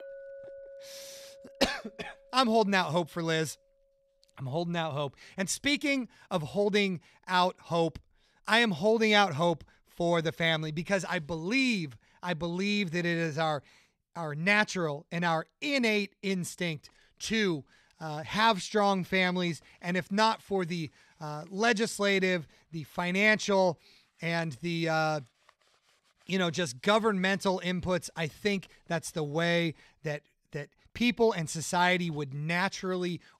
I'm holding out hope for Liz i'm holding out hope and speaking of holding out hope i am holding out hope for the family because i believe i believe that it is our our natural and our innate instinct to uh, have strong families and if not for the uh, legislative the financial and the uh, you know just governmental inputs i think that's the way that that people and society would naturally